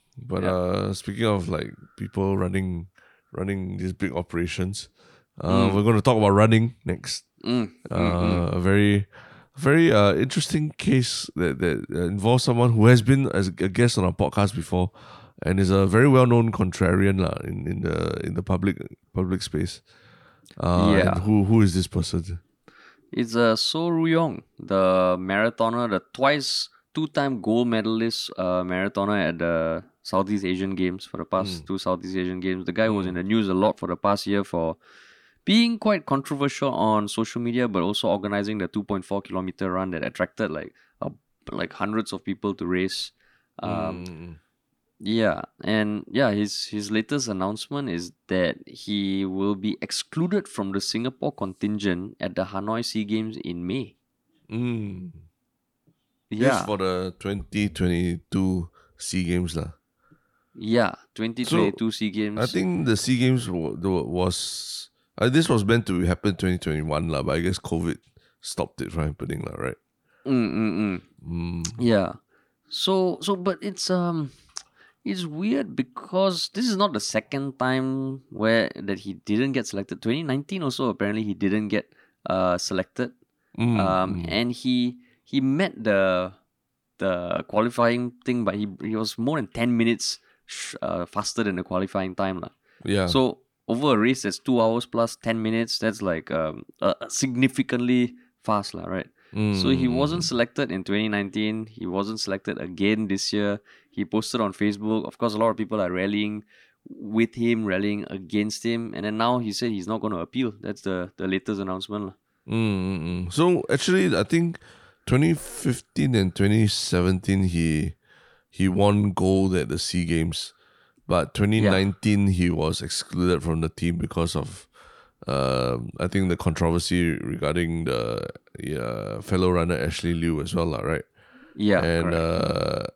But yeah. uh, speaking of like people running, running these big operations, uh, mm. we're going to talk about running next. Mm. Uh, mm-hmm. a very, very uh, interesting case that that involves someone who has been as a guest on our podcast before, and is a very well-known contrarian la, in, in the in the public public space. Uh, yeah. Who Who is this person? It's uh, So Ruyong, the marathoner, the twice, two time gold medalist uh, marathoner at the Southeast Asian Games for the past mm. two Southeast Asian Games. The guy mm. was in the news a lot for the past year for being quite controversial on social media, but also organizing the 2.4 kilometer run that attracted like, uh, like hundreds of people to race. Um, mm. Yeah. And yeah, his his latest announcement is that he will be excluded from the Singapore contingent at the Hanoi Sea Games in May. Mm. Yeah. Yes, for the 2022 Sea Games lah. Yeah, 2022 Sea so, Games. I think the Sea Games w- w- was uh, this was meant to happen 2021 lah, but I guess COVID stopped it from happening lah, right? Mm, mm, mm. mm. Yeah. So so but it's um it's weird because this is not the second time where that he didn't get selected. 2019, also, apparently, he didn't get uh, selected. Mm, um, mm. And he he met the the qualifying thing, but he, he was more than 10 minutes uh, faster than the qualifying time. Yeah. So, over a race that's two hours plus 10 minutes, that's like um, uh, significantly faster, right? Mm. So, he wasn't selected in 2019, he wasn't selected again this year. He posted on Facebook. Of course, a lot of people are rallying with him, rallying against him. And then now he said he's not going to appeal. That's the, the latest announcement. Mm-hmm. So, actually, I think 2015 and 2017, he he won gold at the Sea Games. But 2019, yeah. he was excluded from the team because of, um, uh, I think, the controversy regarding the yeah, fellow runner Ashley Liu as well, like, right? Yeah. And,